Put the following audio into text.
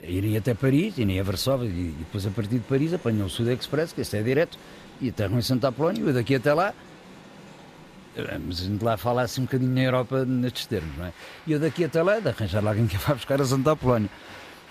irem até Paris, ir a Varsóvia e... e depois, a partir de Paris, apanham o Sudo Express, que este é direto, e aterram em Santa Apolónia. E daqui até lá. Vamos de lá falar assim um bocadinho na Europa nestes termos, não é? E eu daqui até lá, de arranjar lá alguém que vá buscar a Santa Polônia